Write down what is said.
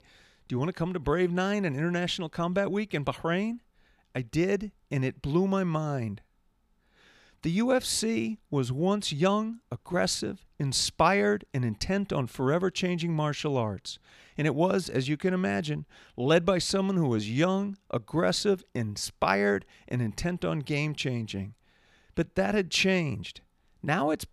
do you want to come to Brave Nine an International Combat Week in Bahrain? I did, and it blew my mind the ufc was once young aggressive inspired and intent on forever changing martial arts and it was as you can imagine led by someone who was young aggressive inspired and intent on game changing but that had changed now it's